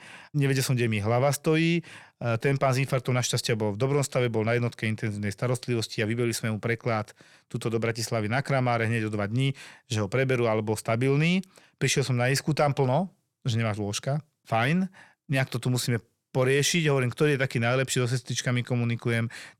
Nevedel som, kde mi hlava stojí. Ten pán z infartu našťastia bol v dobrom stave, bol na jednotke intenzívnej starostlivosti a vybeli sme mu preklad tuto do Bratislavy na Kramáre hneď o dva dní, že ho preberú alebo stabilný. Prišiel som na isku tam plno, že nemáš lôžka, fajn, nejak to tu musíme poriešiť, hovorím, ktorý je taký najlepší, so sestričkami komunikujem,